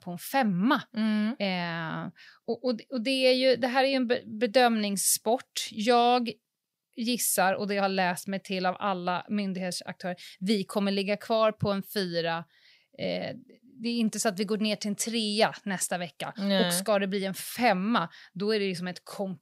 på en femma. Mm. Eh, och och det, är ju, det här är ju en bedömningssport. Jag gissar och det har läst mig till av alla myndighetsaktörer. Vi kommer ligga kvar på en fyra. Eh, det är inte så att vi går ner till en trea nästa vecka Nej. och ska det bli en femma då är det liksom ett